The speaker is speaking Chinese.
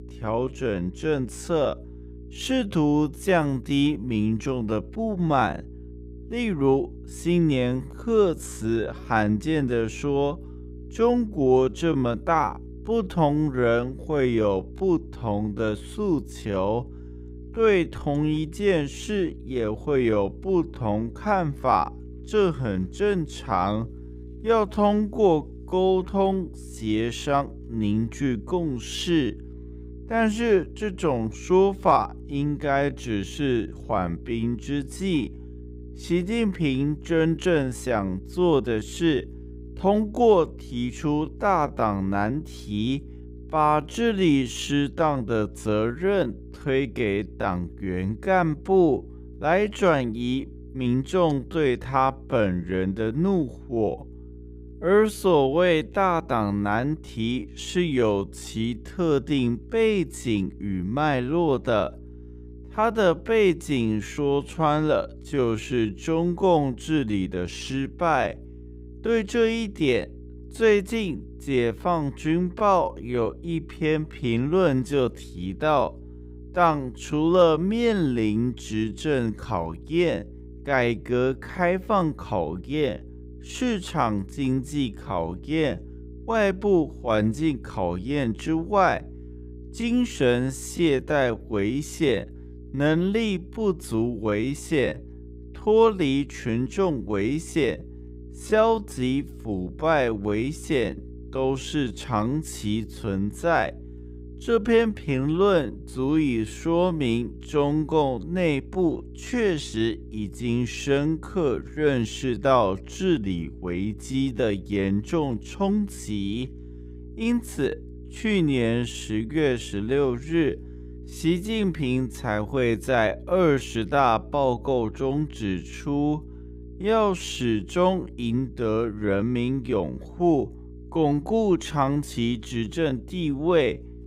调整政策，试图降低民众的不满。例如，新年贺词罕见地说：“中国这么大，不同人会有不同的诉求，对同一件事也会有不同看法，这很正常。要通过沟通协商凝聚共识。”但是，这种说法应该只是缓兵之计。习近平真正想做的是，通过提出“大党难题”，把治理失当的责任推给党员干部，来转移民众对他本人的怒火。而所谓“大党难题”，是有其特定背景与脉络的。它的背景说穿了，就是中共治理的失败。对这一点，最近《解放军报》有一篇评论就提到：，党除了面临执政考验、改革开放考验、市场经济考验。外部环境考验之外，精神懈怠危险、能力不足危险、脱离群众危险、消极腐败危险，都是长期存在。这篇评论足以说明，中共内部确实已经深刻认识到治理危机的严重冲击。因此，去年十月十六日，习近平才会在二十大报告中指出，要始终赢得人民拥护。巩固长期执政地位